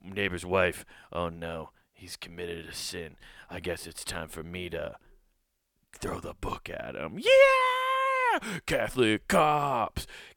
neighbor's wife. Oh no, he's committed a sin. I guess it's time for me to throw the book at him. Yeah! Catholic cops.